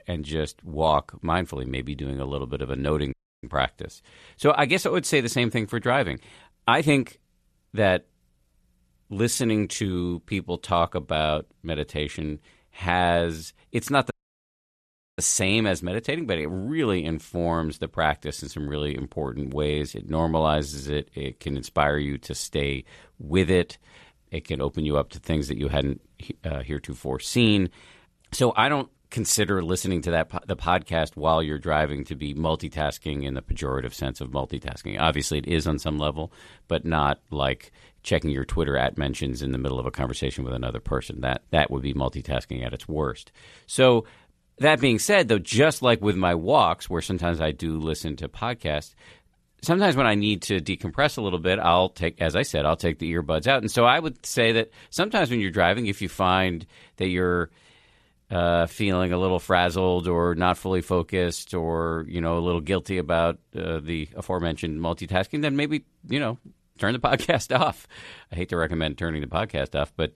and just walk mindfully, maybe doing a little bit of a noting practice. So, I guess I would say the same thing for driving. I think that. Listening to people talk about meditation has—it's not the same as meditating, but it really informs the practice in some really important ways. It normalizes it. It can inspire you to stay with it. It can open you up to things that you hadn't uh, heretofore seen. So, I don't consider listening to that po- the podcast while you're driving to be multitasking in the pejorative sense of multitasking. Obviously, it is on some level, but not like. Checking your Twitter at mentions in the middle of a conversation with another person that that would be multitasking at its worst. So that being said, though, just like with my walks, where sometimes I do listen to podcasts, sometimes when I need to decompress a little bit, I'll take, as I said, I'll take the earbuds out. And so I would say that sometimes when you're driving, if you find that you're uh, feeling a little frazzled or not fully focused, or you know, a little guilty about uh, the aforementioned multitasking, then maybe you know turn the podcast off i hate to recommend turning the podcast off but